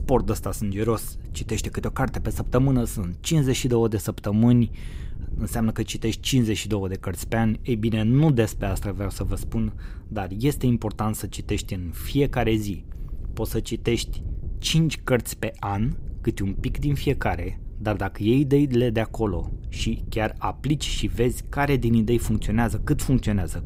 ăsta sângeros, citește câte o carte pe săptămână, sunt 52 de săptămâni, înseamnă că citești 52 de cărți pe an. Ei bine, nu despre asta vreau să vă spun, dar este important să citești în fiecare zi. Poți să citești 5 cărți pe an, câte un pic din fiecare, dar dacă iei ideile de acolo, și chiar aplici și vezi care din idei funcționează, cât funcționează,